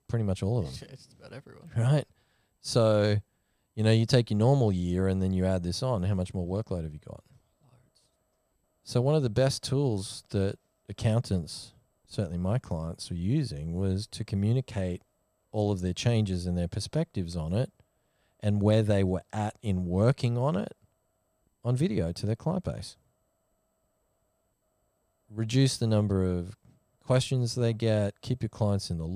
pretty much all of them. Yes, it's about everyone, right? So, you know, you take your normal year and then you add this on. How much more workload have you got? So, one of the best tools that accountants, certainly my clients, were using was to communicate. All of their changes and their perspectives on it, and where they were at in working on it on video to their client base. Reduce the number of questions they get, keep your clients in the